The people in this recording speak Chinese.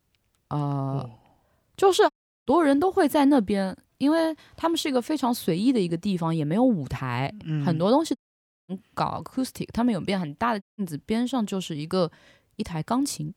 、哦，就是多人都会在那边。因为他们是一个非常随意的一个地方，也没有舞台，嗯、很多东西能搞 acoustic。他们有面很大的镜子，边上就是一个一台钢琴